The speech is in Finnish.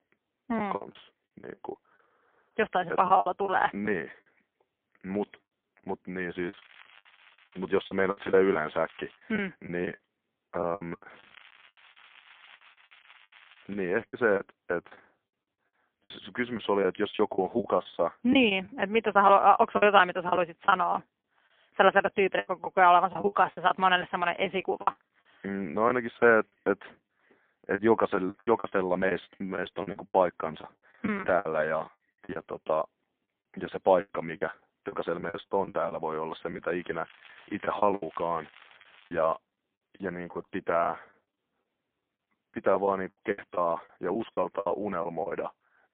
kans, niin Jostain se et, paha olla tulee. Niin. Mut, mut, niin siis, mut jos sä meinaat sille yleensäkin, hmm. niin, um, niin, ehkä se, että et, niin kysymys oli, että jos joku on hukassa. Niin, että onko sulla jotain, mitä sä haluaisit sanoa Sellaisella tyypillä, kun koko ajan olevansa hukassa, saat monelle semmoinen esikuva. No ainakin se, että et, et jokaisella, jokaisella meistä meist on niinku paikkansa hmm. täällä. Ja, ja, tota, ja se paikka, mikä jokaisella meistä on täällä, voi olla se, mitä ikinä itse haluukaan Ja, ja niinku, pitää pitää vaan niinku kehtaa ja uskaltaa unelmoida.